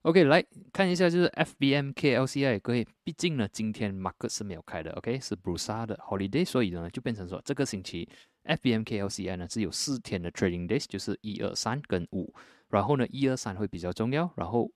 OK，来看一下，就是 FBMKLCI，可以。毕竟呢，今天马克 r 是没有开的，OK，是 b l u s a 的 holiday，所以呢，就变成说这个星期 FBMKLCI 呢是有四天的 trading days，就是一二三跟五，然后呢一二三会比较重要，然